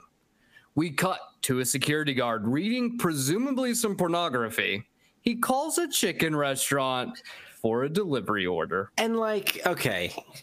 We cut to a security guard reading, presumably, some pornography. He calls a chicken restaurant. For a delivery order. And like, okay,